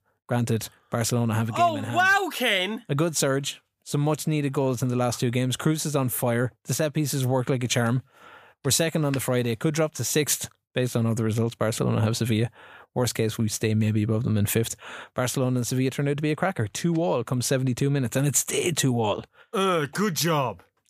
Granted, Barcelona have a game oh, in hand. Oh wow, Ken! A good surge. Some much needed goals in the last two games. Cruz is on fire. The set pieces work like a charm. We're second on the Friday. Could drop to sixth based on other results. Barcelona have Sevilla. Worst case we stay maybe above them in fifth. Barcelona and Sevilla turn out to be a cracker. Two all comes seventy two minutes, and it stayed two all. Uh good job.